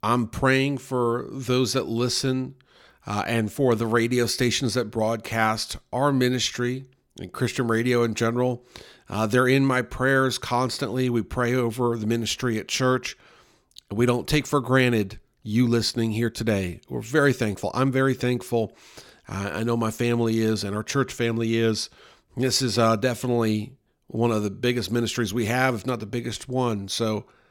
Um, I'm praying for those that listen uh, and for the radio stations that broadcast our ministry and Christian radio in general. Uh, they're in my prayers constantly. We pray over the ministry at church. We don't take for granted you listening here today. We're very thankful. I'm very thankful. I know my family is and our church family is. This is uh, definitely one of the biggest ministries we have, if not the biggest one. So